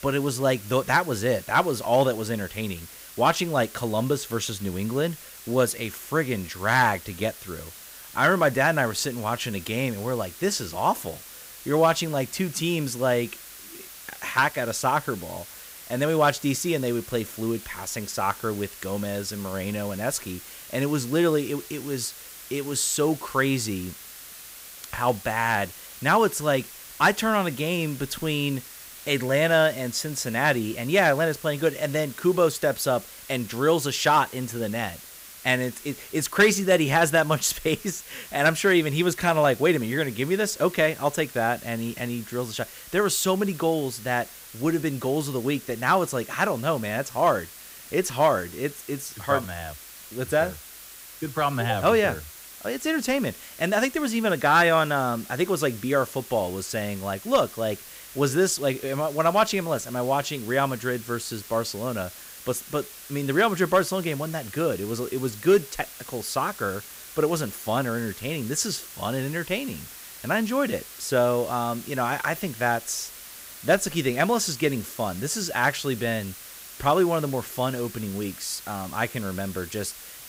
but it was like th- that was it. That was all that was entertaining. Watching like Columbus versus New England was a friggin' drag to get through. I remember my dad and I were sitting watching a game and we we're like, "This is awful." You're watching like two teams like hack at a soccer ball. And then we watched DC and they would play fluid passing soccer with Gomez and Moreno and eski And it was literally it it was it was so crazy how bad. Now it's like I turn on a game between Atlanta and Cincinnati, and yeah, Atlanta's playing good. And then Kubo steps up and drills a shot into the net. And it's it, it's crazy that he has that much space, and I'm sure even he was kind of like, "Wait a minute, you're going to give me this? Okay, I'll take that." And he and he drills the shot. There were so many goals that would have been goals of the week. That now it's like I don't know, man. It's hard. It's hard. It's it's Good hard. To have What's that? Sure. Good problem to have. Oh yeah. Sure. It's entertainment, and I think there was even a guy on. Um, I think it was like Br Football was saying, like, "Look, like, was this like am I, when I'm watching MLS? Am I watching Real Madrid versus Barcelona? But, but I mean, the Real Madrid Barcelona game wasn't that good. It was, it was good technical soccer, but it wasn't fun or entertaining. This is fun and entertaining, and I enjoyed it. So, um, you know, I, I think that's that's the key thing. MLS is getting fun. This has actually been. Probably one of the more fun opening weeks um, I can remember, just